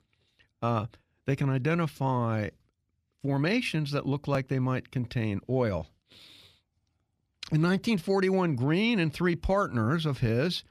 uh, they can identify formations that look like they might contain oil. in nineteen forty one green and three partners of his